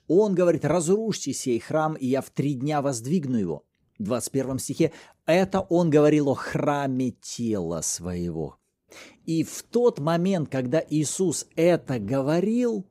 он говорит, разрушьте сей храм, и я в три дня воздвигну его. В 21 стихе это он говорил о храме тела своего. И в тот момент, когда Иисус это говорил,